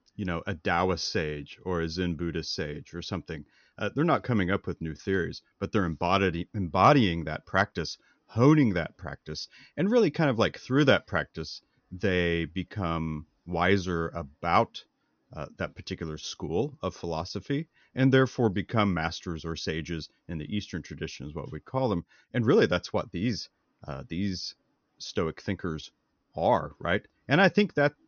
you know a Taoist sage or a Zen Buddhist sage or something, uh, they're not coming up with new theories, but they're embodied embodying that practice, honing that practice, and really kind of like through that practice, they become wiser about. Uh, that particular school of philosophy, and therefore become masters or sages in the Eastern tradition is what we call them. And really, that's what these uh, these Stoic thinkers are, right? And I think that